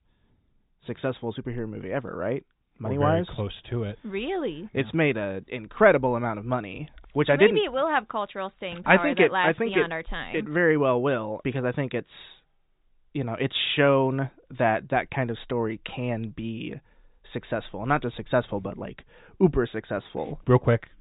successful superhero movie ever, right? money-wise close to it really it's yeah. made an incredible amount of money which so i didn't maybe it will have cultural staying. Power i think, it, lasts I think beyond it our time. it very well will because i think it's you know it's shown that that kind of story can be successful not just successful but like uber successful real quick